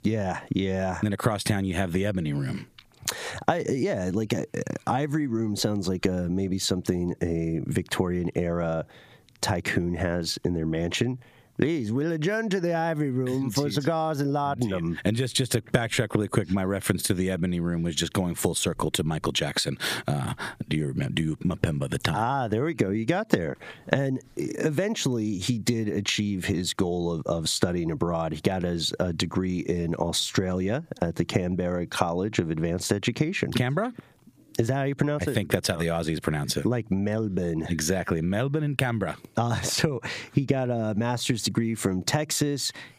Yeah. Yeah. Then across town, you have the Ebony Room. I, yeah, like Ivory Room sounds like a, maybe something a Victorian era tycoon has in their mansion. Please, we'll adjourn to the ivory room for cigars and laudanum And just just to backtrack really quick, my reference to the ebony room was just going full circle to Michael Jackson. Uh, do you remember? Do you mapemba the time? Ah, there we go. You got there, and eventually he did achieve his goal of of studying abroad. He got his a degree in Australia at the Canberra College of Advanced Education, Canberra. Is that how you pronounce it? I think that's how the Aussies pronounce it, like Melbourne. Exactly, Melbourne and Canberra. Uh, so he got a master's degree from Texas.